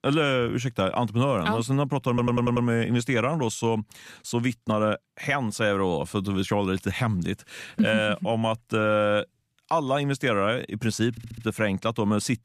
eller ursäkta, entreprenören. Ja. Och sen när jag pratade med investeraren då, så, så vittnade Hen säger vi då, för att vi ska hålla lite hemligt. Mm. Eh, om att eh, alla investerare, i princip, det är förenklat då, men